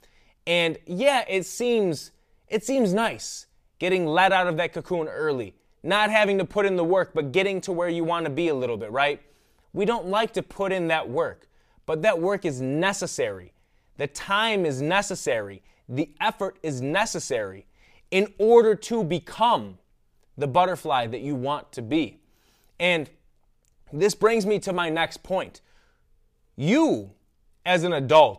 And yeah, it seems it seems nice getting let out of that cocoon early. Not having to put in the work but getting to where you want to be a little bit, right? We don't like to put in that work, but that work is necessary. The time is necessary, the effort is necessary in order to become the butterfly that you want to be. And this brings me to my next point. You as an